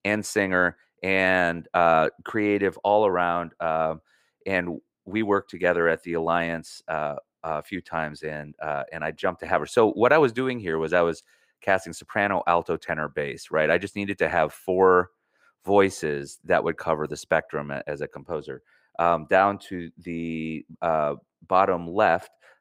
and singer and uh, creative all around. Uh, and we worked together at the Alliance uh, a few times, and uh, and I jumped to have her. So what I was doing here was I was casting soprano, alto, tenor, bass. Right, I just needed to have four voices that would cover the spectrum as a composer. Um, down to the uh, bottom left,